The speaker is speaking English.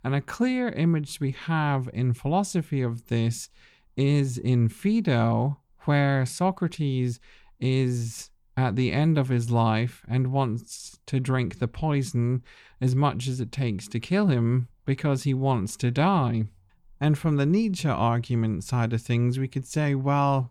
And a clear image we have in philosophy of this is in Phaedo, where Socrates. Is at the end of his life and wants to drink the poison as much as it takes to kill him because he wants to die. And from the Nietzsche argument side of things, we could say, well,